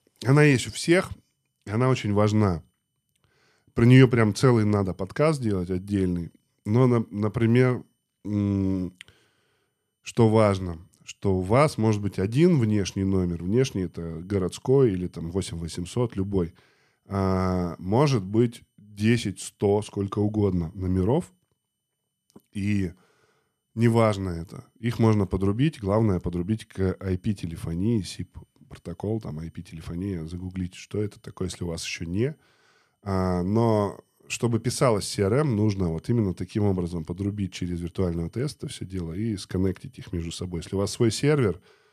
Она есть у всех, и она очень важна. Про нее прям целый надо подкаст делать отдельный. Но, например, м- что важно, что у вас может быть один внешний номер, внешний — это городской или там 8800, любой. А может быть 10, 100, сколько угодно номеров. И неважно это, их можно подрубить. Главное подрубить к IP-телефонии, SIP-протокол там, IP-телефонии, загуглить, что это такое, если у вас еще не. А, но чтобы писалось CRM, нужно вот именно таким образом подрубить через виртуального теста все дело и сконнектить их между собой. Если у вас свой сервер